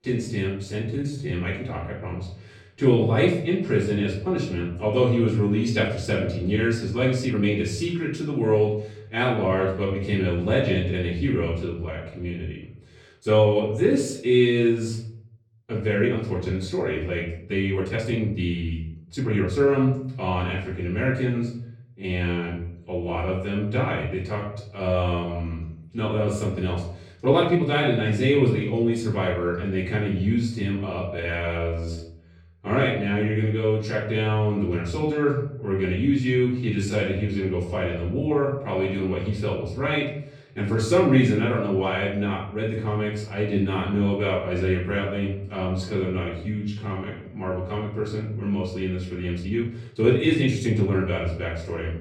him sentenced him i can talk i promise to a life in prison as punishment although he was released after 17 years his legacy remained a secret to the world at large but became a legend and a hero to the black community so this is a very unfortunate story like they were testing the superhero serum on African Americans and a lot of them died they talked um no that was something else but a lot of people died and Isaiah was the only survivor and they kind of used him up as all right, now you're gonna go track down the Winter Soldier. We're gonna use you. He decided he was gonna go fight in the war, probably doing what he felt was right. And for some reason, I don't know why, I've not read the comics. I did not know about Isaiah Bradley um, just because I'm not a huge comic Marvel comic person. We're mostly in this for the MCU, so it is interesting to learn about his backstory.